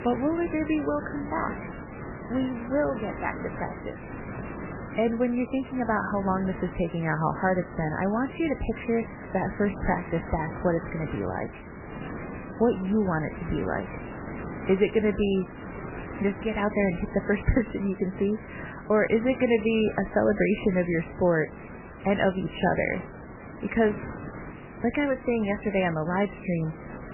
But roller derby will come back. We will get back to practice. And when you're thinking about how long this is taking out, how hard it's been, I want you to picture that first practice back, what it's going to be like, what you want it to be like. Is it going to be just get out there and hit the first person you can see? Or is it going to be a celebration of your sport and of each other? Because, like I was saying yesterday on the live stream,